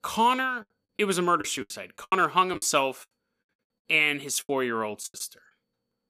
Connor, it was a murder suicide. Connor hung himself and his four year old sister.